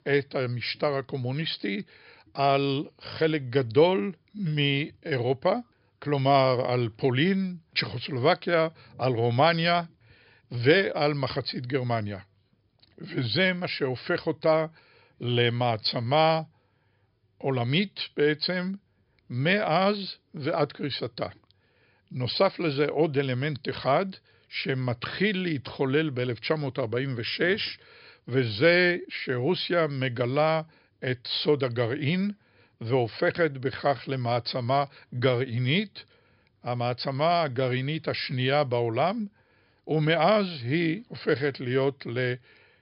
את המשטר הקומוניסטי על חלק גדול מאירופה, כלומר על פולין, צ'כוסלובקיה, על רומניה ועל מחצית גרמניה. וזה מה שהופך אותה למעצמה עולמית בעצם מאז ועד קריסתה. נוסף לזה עוד אלמנט אחד שמתחיל להתחולל ב-1946, וזה שרוסיה מגלה את סוד הגרעין והופכת בכך למעצמה גרעינית, המעצמה הגרעינית השנייה בעולם, ומאז היא הופכת להיות ל...